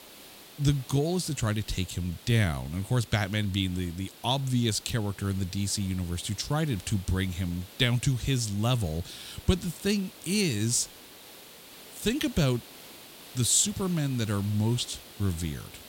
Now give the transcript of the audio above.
The goal is to try to take him down. And of course, Batman being the, the obvious character in the DC universe to try to, to bring him down to his level. But the thing is, think about the Superman that are most revered.